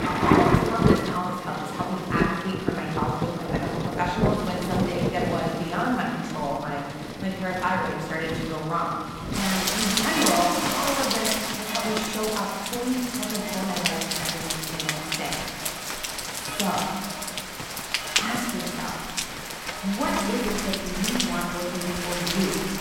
all of this confidence and all of this health has helped me advocate for my health with my medical professionals when something that was beyond my control my my parathyroid started to go wrong and in general all of this has helped me show up fully present for my life every single day so ask yourself what is it that you want working for you?